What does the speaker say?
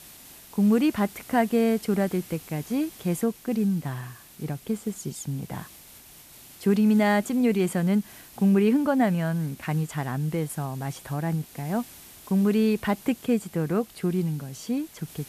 국물이 바특하게 졸아들 때까지 계속 끓인다 이렇게 쓸수 있습니다. 조림이나 찜요리에서는 국물이 흥건하면 간이 잘안 배서 맛이 덜하니까요. 국물이 바특해지도록 조리는 것이